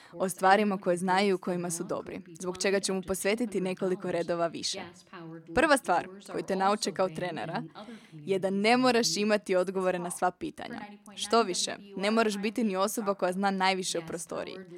o stvarima koje znaju i kojima su dobri, zbog čega će mu posvetiti nekoliko redova više. Prva stvar koju te nauče kao trenera je da ne moraš imati odgovore na sva pitanja. Što više, ne moraš biti ni osoba koja zna najviše o prostoriji,